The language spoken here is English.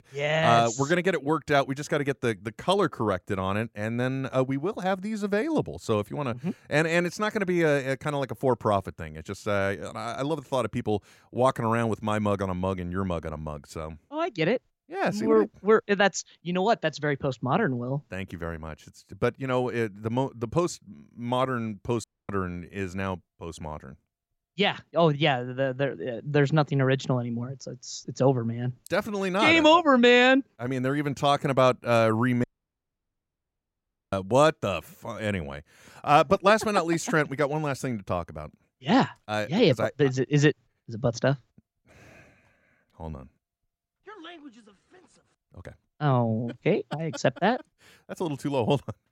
Yes, uh, we're gonna get it worked out. We just got to get the, the color corrected on it, and then uh, we will have these available. So if you wanna, mm-hmm. and and it's not gonna be a, a kind of like a for profit thing. It's just uh, I love the thought of people walking around with my mug on a mug and your mug on a mug. So oh, I get it. Yeah, see we're I, we're that's you know what that's very postmodern. Will thank you very much. It's but you know it, the mo, the post modern post is now postmodern. Yeah. Oh yeah. There the, the, the, there's nothing original anymore. It's it's it's over, man. Definitely not. Game I, over, man. I mean, they're even talking about uh remaking Uh What the fu- anyway? Uh But last but not least, Trent, we got one last thing to talk about. Yeah. Uh, yeah. yeah but, I, but I, is it is it is it butt stuff? Hold on. Language is offensive. Okay. Oh, okay. I accept that. That's a little too low. Hold on. Your language